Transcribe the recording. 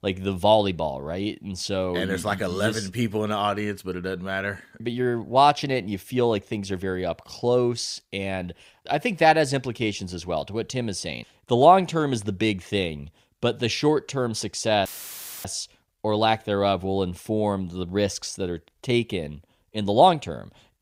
like the volleyball, right? And so. And there's like 11 just, people in the audience, but it doesn't matter. But you're watching it, and you feel like things are very up close, and. I think that has implications as well to what Tim is saying. The long term is the big thing, but the short term success or lack thereof will inform the risks that are taken in the long term.